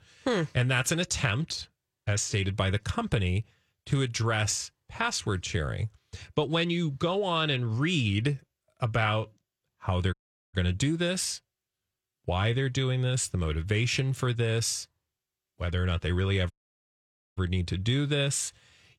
Hmm. And that's an attempt, as stated by the company, to address password sharing. But when you go on and read about how they're going to do this, why they're doing this, the motivation for this, whether or not they really ever need to do this.